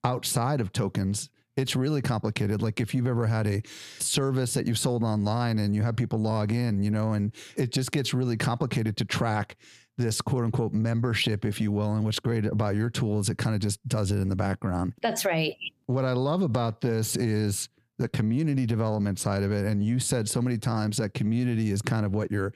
outside of tokens. It's really complicated. Like if you've ever had a service that you've sold online and you have people log in, you know, and it just gets really complicated to track this "quote unquote" membership, if you will. And what's great about your tools, it kind of just does it in the background. That's right. What I love about this is the community development side of it. And you said so many times that community is kind of what you're